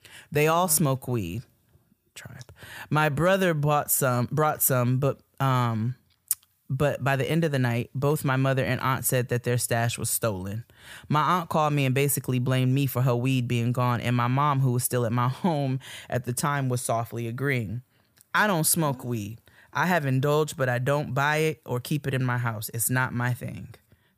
They all uh-huh. smoke weed. Tribe. My brother bought some, brought some, but um, but by the end of the night, both my mother and aunt said that their stash was stolen. My aunt called me and basically blamed me for her weed being gone, and my mom, who was still at my home at the time, was softly agreeing i don't smoke weed i have indulged but i don't buy it or keep it in my house it's not my thing